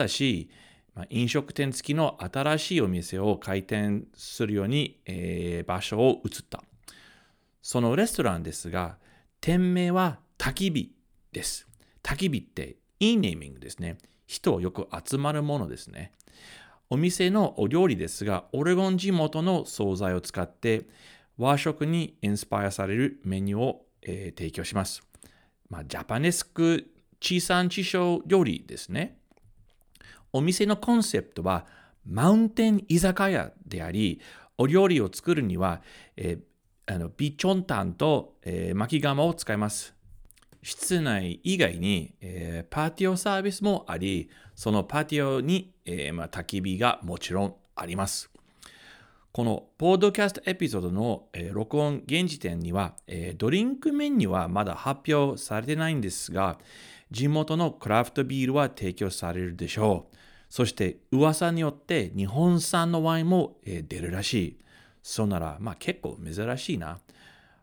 し、まあ、飲食店付きの新しいお店を開店するように、えー、場所を移った。そのレストランですが、店名は焚き火です。焚き火っていいネーミングですね。人をよく集まるものですね。お店のお料理ですが、オレゴン地元の総菜を使って和食にインスパイアされるメニューを、えー、提供します、まあ。ジャパネスク地産地消料理ですね。お店のコンセプトはマウンテン居酒屋であり、お料理を作るには、えーあのビチョンタンと、えー、巻き釜を使います。室内以外に、えー、パーティオサービスもあり、そのパーティオに焚、えーまあ、き火がもちろんあります。このポードキャストエピソードの、えー、録音現時点には、えー、ドリンクメニューはまだ発表されてないんですが、地元のクラフトビールは提供されるでしょう。そして噂によって日本産のワインも、えー、出るらしい。そうなら、まあ結構珍しいな